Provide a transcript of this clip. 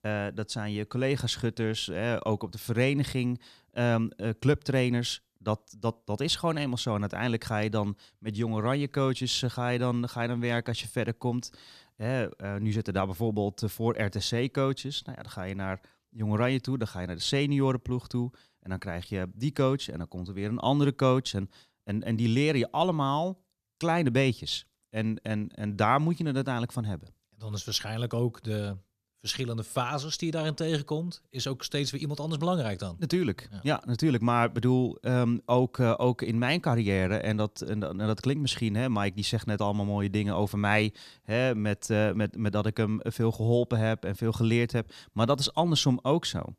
dat zijn je collega-schutters, uh, ook op de vereniging, um, uh, clubtrainers. Dat, dat, dat is gewoon eenmaal zo. En uiteindelijk ga je dan met jonge oranje-coaches uh, werken als je verder komt. Uh, uh, nu zitten daar bijvoorbeeld voor RTC-coaches, nou ja, dan ga je naar. Jongeranje toe, dan ga je naar de seniorenploeg toe. En dan krijg je die coach. En dan komt er weer een andere coach. En en, en die leren je allemaal kleine beetjes. En en daar moet je het uiteindelijk van hebben. Dan is waarschijnlijk ook de. Verschillende fases die je daarin tegenkomt, is ook steeds weer iemand anders belangrijk dan? Natuurlijk, ja, ja natuurlijk. Maar ik bedoel, um, ook, uh, ook in mijn carrière, en dat, en, en dat klinkt misschien, hè? Mike die zegt net allemaal mooie dingen over mij, hè? Met, uh, met, met dat ik hem veel geholpen heb en veel geleerd heb. Maar dat is andersom ook zo.